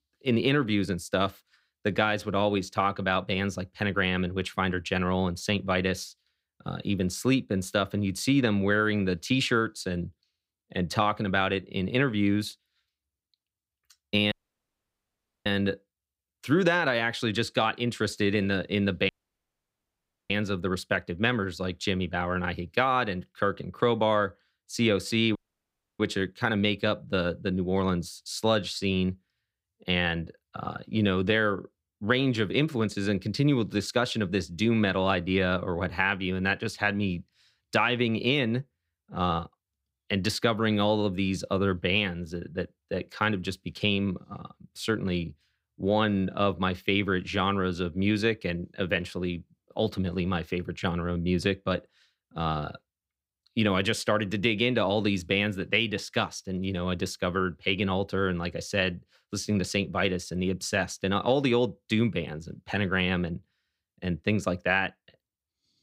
in the interviews and stuff the guys would always talk about bands like pentagram and witchfinder general and saint vitus uh, even sleep and stuff and you'd see them wearing the t-shirts and and talking about it in interviews and through that, I actually just got interested in the in the bands of the respective members, like Jimmy Bauer and I Hate God, and Kirk and Crowbar, Coc, which are, kind of make up the, the New Orleans sludge scene, and uh, you know their range of influences and continual discussion of this doom metal idea or what have you, and that just had me diving in uh, and discovering all of these other bands that that kind of just became uh, certainly one of my favorite genres of music and eventually ultimately my favorite genre of music but uh, you know i just started to dig into all these bands that they discussed and you know i discovered pagan altar and like i said listening to saint vitus and the obsessed and all the old doom bands and pentagram and and things like that